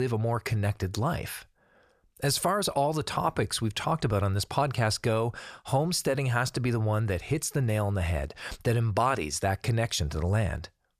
a more connected life. As far as all the topics we've talked about on this podcast go, homesteading has to be the one that hits the nail on the head, that embodies that connection to the land,